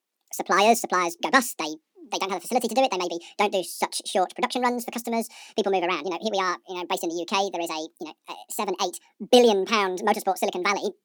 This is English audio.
Suppliers, suppliers go bust. They they don't have the facility to do it. They maybe don't do such short production runs for customers. People move around. You know, here we are. You know, based in the UK, there is a you know a seven eight billion pound motorsport Silicon Valley.